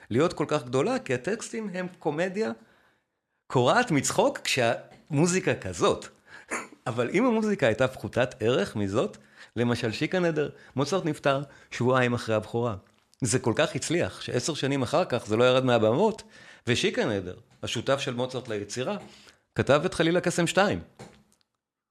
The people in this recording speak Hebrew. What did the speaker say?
להיות כל כך גדולה, כי הטקסטים הם קומדיה קורעת מצחוק כשהמוזיקה כזאת. אבל אם המוזיקה הייתה פחותת ערך מזאת, למשל שיקה נדר, מוצרט נפטר שבועיים אחרי הבכורה. זה כל כך הצליח, שעשר שנים אחר כך זה לא ירד מהבמות, ושיקה נדר, השותף של מוצרט ליצירה, כתב את חלילה קסם 2.